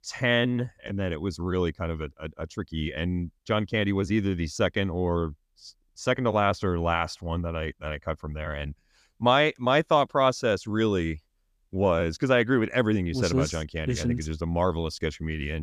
ten, and then it was really kind of a, a, a tricky. And John Candy was either the second or s- second to last or last one that I that I cut from there. And my my thought process really was because I agree with everything you this said about John Candy. Isn't. I think he's just a marvelous sketch comedian.